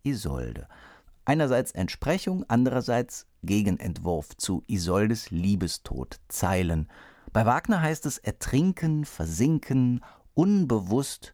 Isolde. Einerseits Entsprechung, andererseits Gegenentwurf zu Isoldes Liebestod-Zeilen. Bei Wagner heißt es ertrinken, versinken, unbewusst